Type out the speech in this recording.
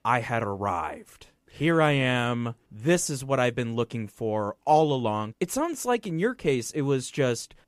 I had arrived. Here I am. This is what I've been looking for all along. It sounds like in your case, it was just,